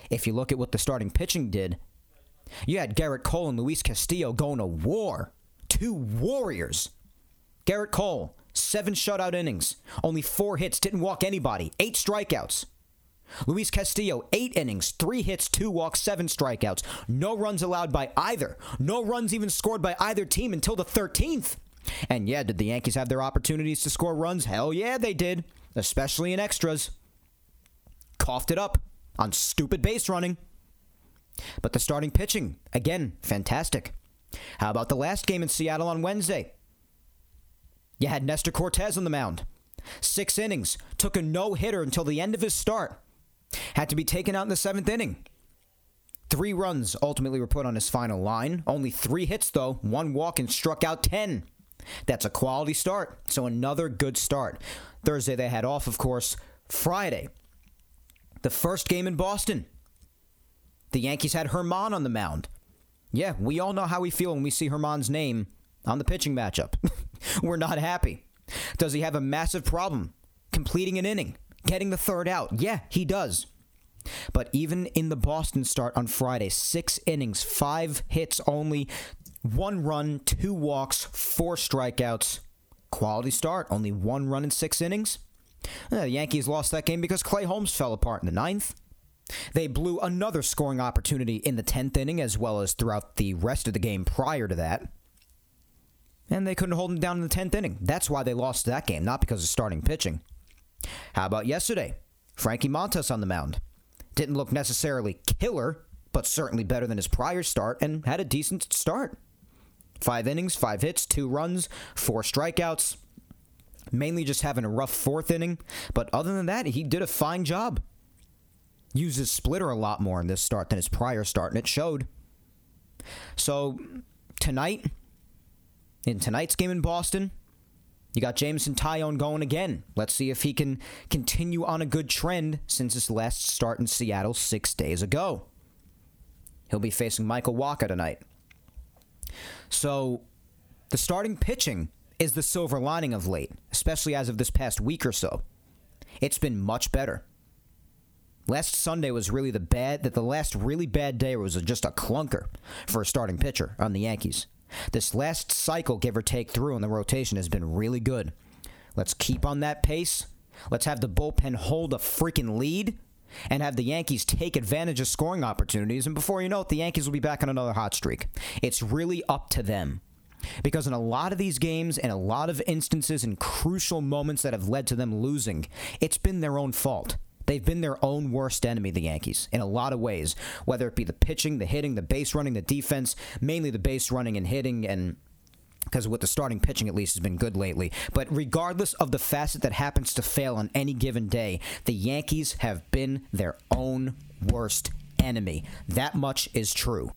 if you look at what the starting pitching did. You had Garrett Cole and Luis Castillo going to war. Two warriors. Garrett Cole, seven shutout innings, only four hits, didn't walk anybody, eight strikeouts. Luis Castillo, eight innings, three hits, two walks, seven strikeouts. No runs allowed by either. No runs even scored by either team until the 13th. And yeah, did the Yankees have their opportunities to score runs? Hell yeah, they did, especially in extras. Coughed it up on stupid base running. But the starting pitching, again, fantastic. How about the last game in Seattle on Wednesday? You had Nestor Cortez on the mound. Six innings, took a no hitter until the end of his start. Had to be taken out in the seventh inning. Three runs ultimately were put on his final line. Only three hits, though. One walk and struck out 10. That's a quality start, so another good start. Thursday they had off, of course. Friday, the first game in Boston the yankees had herman on the mound yeah we all know how we feel when we see herman's name on the pitching matchup we're not happy does he have a massive problem completing an inning getting the third out yeah he does but even in the boston start on friday six innings five hits only one run two walks four strikeouts quality start only one run in six innings the yankees lost that game because clay holmes fell apart in the ninth they blew another scoring opportunity in the 10th inning as well as throughout the rest of the game prior to that and they couldn't hold them down in the 10th inning that's why they lost that game not because of starting pitching how about yesterday frankie montes on the mound didn't look necessarily killer but certainly better than his prior start and had a decent start five innings five hits two runs four strikeouts mainly just having a rough fourth inning but other than that he did a fine job Uses splitter a lot more in this start than his prior start, and it showed. So, tonight, in tonight's game in Boston, you got Jameson Tyone going again. Let's see if he can continue on a good trend since his last start in Seattle six days ago. He'll be facing Michael Walker tonight. So, the starting pitching is the silver lining of late, especially as of this past week or so. It's been much better. Last Sunday was really the bad, that the last really bad day was just a clunker for a starting pitcher on the Yankees. This last cycle, give or take, through in the rotation has been really good. Let's keep on that pace. Let's have the bullpen hold a freaking lead and have the Yankees take advantage of scoring opportunities. And before you know it, the Yankees will be back on another hot streak. It's really up to them. Because in a lot of these games, in a lot of instances, in crucial moments that have led to them losing, it's been their own fault they've been their own worst enemy the yankees in a lot of ways whether it be the pitching the hitting the base running the defense mainly the base running and hitting and because with the starting pitching at least has been good lately but regardless of the facet that happens to fail on any given day the yankees have been their own worst enemy that much is true